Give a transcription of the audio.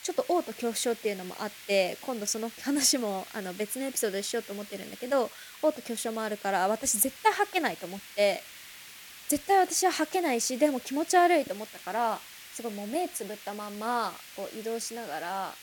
っと大人恐怖症っていうのもあって今度その話もあの別のエピソードでしようと思ってるんだけど大人恐怖症もあるから私絶対吐けないと思って絶対私は吐けないしでも気持ち悪いと思ったからすごいもう目つぶったまんまこう移動しながら